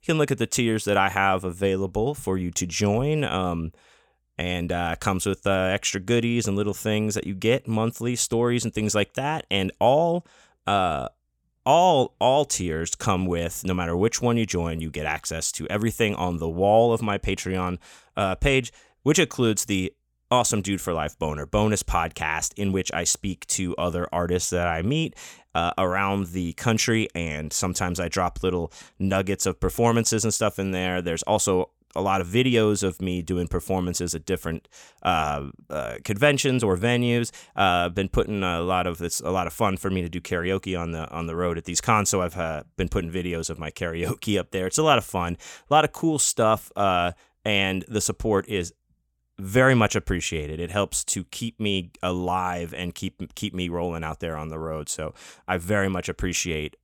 you can look at the tiers that i have available for you to join um and uh comes with uh, extra goodies and little things that you get monthly stories and things like that and all uh all all tiers come with no matter which one you join, you get access to everything on the wall of my Patreon uh, page, which includes the Awesome Dude for Life Boner Bonus podcast, in which I speak to other artists that I meet uh, around the country, and sometimes I drop little nuggets of performances and stuff in there. There's also a lot of videos of me doing performances at different uh, uh, conventions or venues. I've uh, been putting a lot of it's a lot of fun for me to do karaoke on the on the road at these cons. So I've uh, been putting videos of my karaoke up there. It's a lot of fun, a lot of cool stuff, uh, and the support is very much appreciated. It helps to keep me alive and keep keep me rolling out there on the road. So I very much appreciate